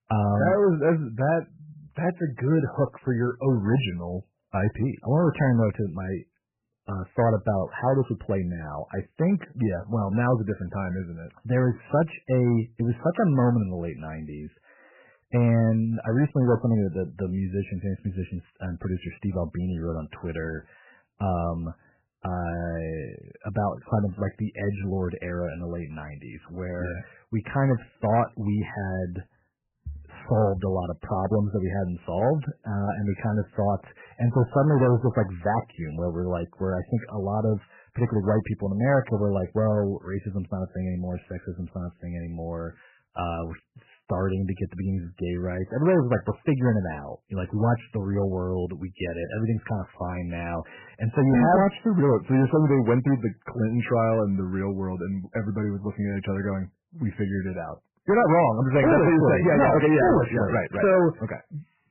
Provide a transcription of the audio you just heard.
Um, that was that's, that. That's a good hook for your original IP. I want to return, though, to my uh, thought about how this would play now. I think... Yeah, well, now's a different time, isn't it? There is such a... It was such a moment in the late 90s. And I recently read something that the, the musician, famous musician and producer Steve Albini wrote on Twitter um, uh, about kind of like the edgelord era in the late 90s where yeah. we kind of thought we had... Solved a lot of problems that we hadn't solved. Uh, and we kind of thought, and so suddenly there was this like vacuum where we're like, where I think a lot of particularly white people in America were like, well, racism's not a thing anymore. Sexism's not a thing anymore. Uh, we're starting to get the beginnings of gay rights. Everybody was like, we're figuring it out. You're like, we watch the real world, we get it. Everything's kind of fine now. And so you we have watched the real world. So you're saying they went through the Clinton trial and the real world, and everybody was looking at each other going, we figured it out. You're not wrong. I'm just saying foolishly. that's what you're saying. Yeah, no, yeah, okay, yeah, yeah, yeah, right. right so, right. okay,